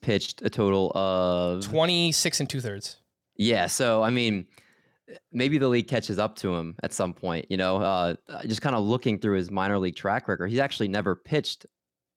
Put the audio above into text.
pitched a total of 26 and two thirds. Yeah. So, I mean, maybe the league catches up to him at some point, you know, uh, just kind of looking through his minor league track record, he's actually never pitched,